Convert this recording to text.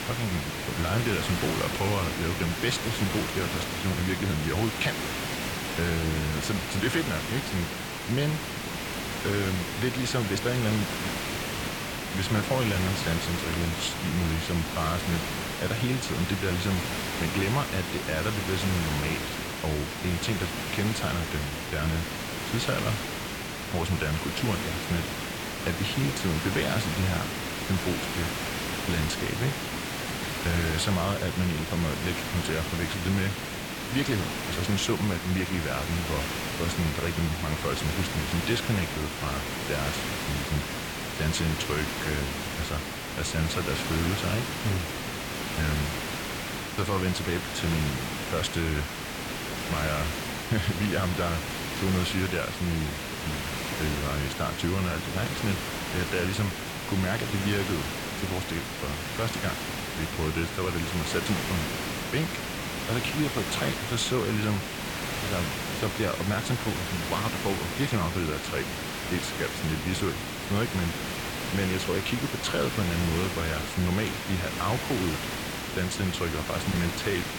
fucking lege med det der symboler og prøve at lave den bedste symbolske repræsentation af virkeligheden, vi overhovedet kan. Øh, så, så det er fedt nok, ikke? Sådan. Men øh, lidt ligesom, hvis der er en eller anden... Hvis man får et eller andet sansindtryk en eller anden stimuli, som bare sådan et... Er der hele tiden, det bliver ligesom man glemmer, at det er der, det bliver som normalt. Og en ting, der kendetegner den moderne tidsalder, og vores moderne kultur, det er sådan, at, at vi hele tiden bevæger os i det her symboliske landskab. Ikke? Øh, så meget, at man egentlig kommer, lidt kan komme til at forveksle det med virkeligheden. Altså sådan summen af den virkelige verden, hvor, hvor sådan, der er rigtig mange folk, som er fuldstændig er sådan disconnected fra deres sådan, altså, ligesom sanseindtryk, øh, altså deres sanser, deres følelser. Ikke? Mm. Øhm, så for at vende tilbage til min første, mig og William, der tog noget syre der, sådan i, i, da vi var i start 20'erne og alt det her, ikke? Sådan lidt, ja, da jeg ligesom kunne mærke, at det virkede til fordel for første gang, hvor vi prøvede det, så var det ligesom at sætte ned på en bænk, og så kiggede jeg på et træ, og så så jeg ligesom, altså så bliver jeg opmærksom på, at sådan, wow, der foregår virkelig meget på det der træ. Dels er det sådan lidt visuelt, eller sådan noget, ikke? Men, men jeg tror, jeg kiggede på træet på en anden måde, hvor jeg sådan normalt ville have afkodet, sansindtryk, og bare sådan mentalt